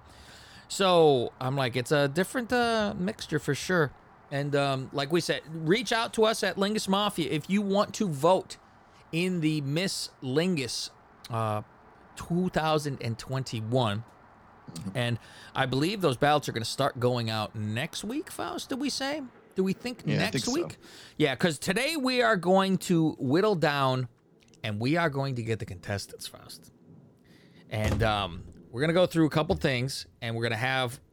So, I'm like it's a different uh, mixture for sure. And um, like we said, reach out to us at Lingus Mafia if you want to vote in the Miss Lingus uh 2021. And I believe those ballots are going to start going out next week, Faust did we say? do we think yeah, next think week so. yeah because today we are going to whittle down and we are going to get the contestants first and um we're going to go through a couple things and we're going to have